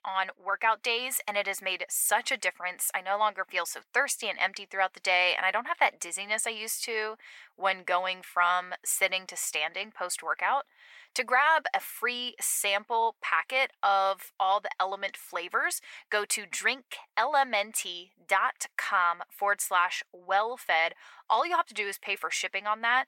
on workout days and it has made such a difference. I no longer feel so thirsty and empty throughout the day, and I don't have that dizziness I used to when going from sitting to standing post workout. To grab a free sample packet of all the element flavors, go to drinklmnt.com forward slash well fed. All you have to do is pay for shipping on that.